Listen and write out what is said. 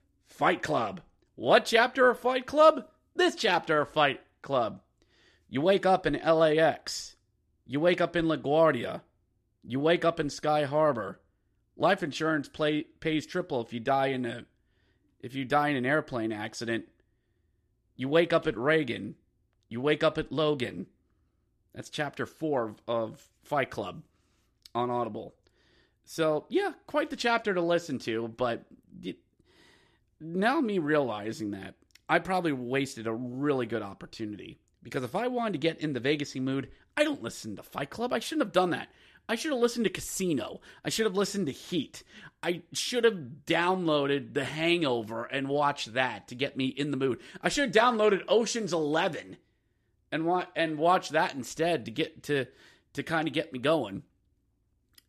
Fight Club. What chapter of Fight Club? This chapter of Fight Club. You wake up in LAX. You wake up in LaGuardia. You wake up in Sky Harbor. Life insurance pay, pays triple if you die in a if you die in an airplane accident. You wake up at Reagan. You wake up at Logan. That's chapter four of Fight Club on Audible. So, yeah, quite the chapter to listen to, but now me realizing that I probably wasted a really good opportunity because if I wanted to get in the Vegas mood, I don't listen to Fight Club. I shouldn't have done that. I should have listened to Casino. I should have listened to Heat. I should have downloaded The Hangover and watched that to get me in the mood. I should have downloaded Ocean's 11 and wa- and watched that instead to get to to kind of get me going.